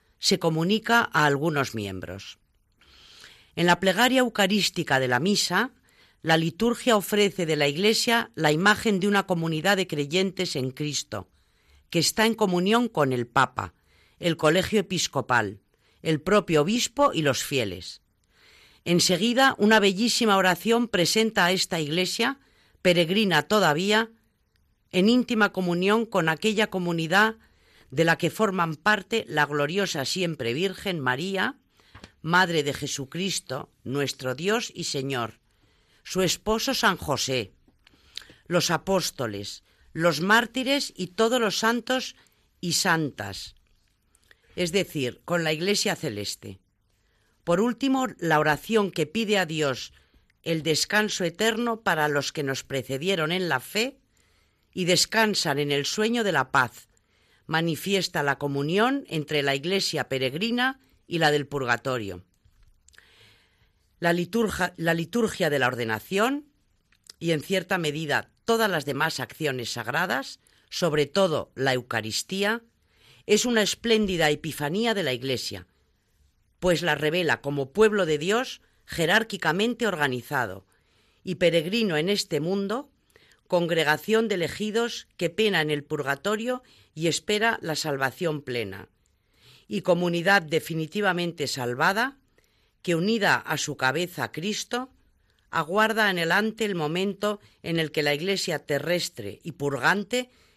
se comunica a algunos miembros. En la Plegaria Eucarística de la Misa, la liturgia ofrece de la Iglesia la imagen de una comunidad de creyentes en Cristo, que está en comunión con el Papa, el Colegio Episcopal, el propio Obispo y los fieles. Enseguida una bellísima oración presenta a esta Iglesia, peregrina todavía, en íntima comunión con aquella comunidad de la que forman parte la gloriosa siempre Virgen María, Madre de Jesucristo, nuestro Dios y Señor, su esposo San José, los apóstoles, los mártires y todos los santos y santas, es decir, con la Iglesia Celeste. Por último, la oración que pide a Dios el descanso eterno para los que nos precedieron en la fe y descansan en el sueño de la paz. Manifiesta la comunión entre la iglesia peregrina y la del purgatorio. La, liturja, la liturgia de la ordenación, y en cierta medida todas las demás acciones sagradas, sobre todo la Eucaristía, es una espléndida epifanía de la iglesia, pues la revela como pueblo de Dios jerárquicamente organizado y peregrino en este mundo. Congregación de elegidos que pena en el purgatorio y espera la salvación plena, y comunidad definitivamente salvada que unida a su cabeza a Cristo aguarda anhelante el momento en el que la iglesia terrestre y purgante